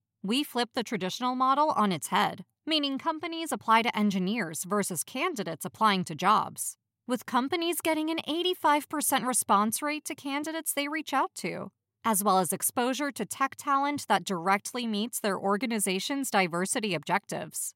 We flip the traditional model on its head, meaning companies apply to engineers versus candidates applying to jobs, with companies getting an 85% response rate to candidates they reach out to. As well as exposure to tech talent that directly meets their organization's diversity objectives,